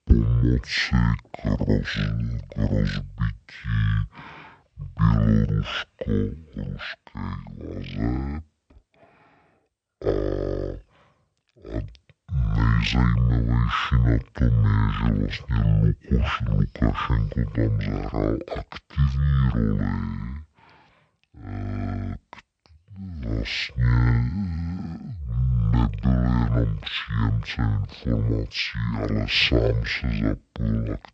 pomoci k, roz, k rozbití bělorusko-ruských vazeb. A, a nejzajímavější na tom je, že vlastně Lukoš, Lukašenko tam zahrál aktivní roli, vlastně nebyl jenom příjemcem informací, ale sám se zapojil